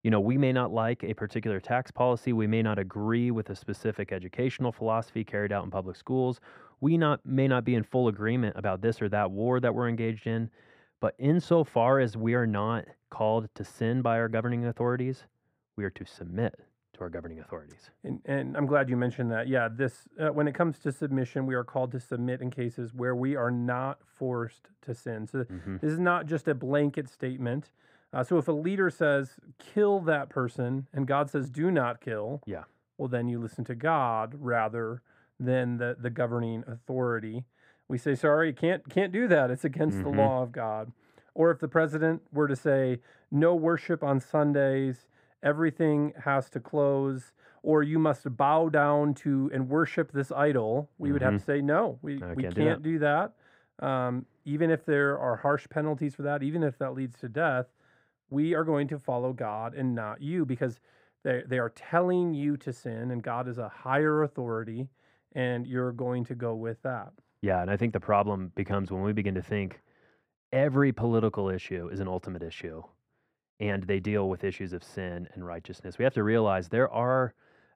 You know, we may not like a particular tax policy. We may not agree with a specific educational philosophy carried out in public schools. We not, may not be in full agreement about this or that war that we're engaged in. But insofar as we are not called to sin by our governing authorities, we are to submit. Or governing authorities, and, and I'm glad you mentioned that. Yeah, this uh, when it comes to submission, we are called to submit in cases where we are not forced to sin. So, mm-hmm. this is not just a blanket statement. Uh, so, if a leader says, Kill that person, and God says, Do not kill, yeah, well, then you listen to God rather than the, the governing authority. We say, Sorry, can't, can't do that, it's against mm-hmm. the law of God. Or if the president were to say, No worship on Sundays. Everything has to close, or you must bow down to and worship this idol. We mm-hmm. would have to say, No, we, can't, we can't do that. Do that. Um, even if there are harsh penalties for that, even if that leads to death, we are going to follow God and not you because they, they are telling you to sin, and God is a higher authority, and you're going to go with that. Yeah, and I think the problem becomes when we begin to think every political issue is an ultimate issue. And they deal with issues of sin and righteousness. We have to realize there are,